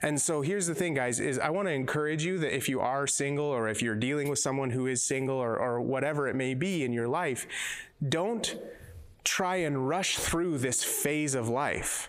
And so here's the thing, guys, is I want to encourage you that if you are single or if you're dealing with someone who is single or, or whatever it may be in your life, don't try and rush through this phase of life.